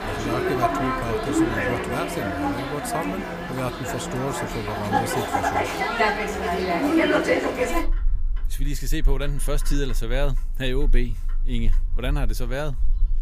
altså der har ikke været to parter som har gået hver sin vej vi har gået sammen og vi har hatt en forståelse for varandres situation hvis vi lige skal se på, hvordan den første tid ellers har været her i OB, Inge, hvordan har det så været?